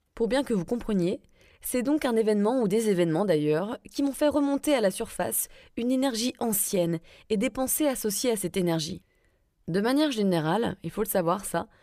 Pour bien que vous compreniez, c'est donc un événement ou des événements d'ailleurs qui m'ont fait remonter à la surface une énergie ancienne et des pensées associées à cette énergie. De manière générale, il faut le savoir ça,